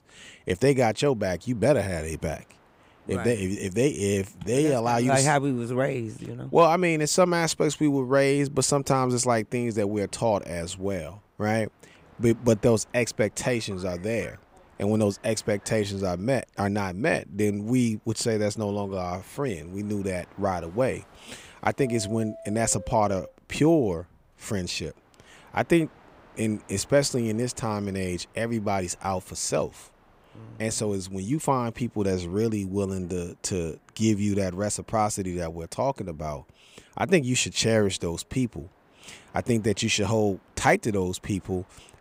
If they got your back, you better have a back. If, right. they, if, if they if they if yeah. they allow you like to... how we was raised, you know. Well, I mean, in some aspects we were raised, but sometimes it's like things that we're taught as well, right? But but those expectations are there, and when those expectations are met are not met, then we would say that's no longer our friend. We knew that right away. I think it's when, and that's a part of pure friendship. I think in especially in this time and age everybody's out for self. Mm-hmm. And so is when you find people that's really willing to to give you that reciprocity that we're talking about. I think you should cherish those people. I think that you should hold tight to those people